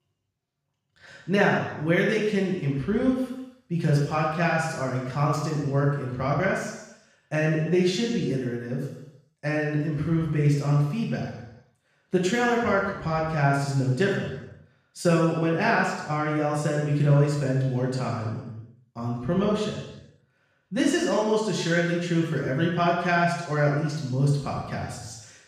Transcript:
Now, where they can improve, because podcasts are a constant work in progress and they should be iterative and improve based on feedback. The Trailer Park podcast is no different. So, when asked, Ariel said we could always spend more time on promotion. This is almost assuredly true for every podcast, or at least most podcasts.